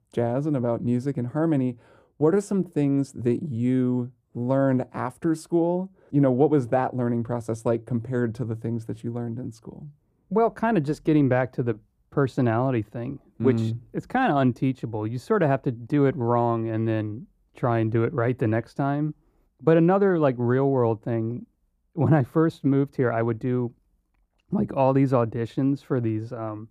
jazz and about music and harmony. What are some things that you learned after school? You know, what was that learning process like compared to the things that you learned in school? Well, kind of just getting back to the personality thing, which mm-hmm. it's kind of unteachable. You sort of have to do it wrong and then try and do it right the next time. But another like real world thing: when I first moved here, I would do like all these auditions for these um,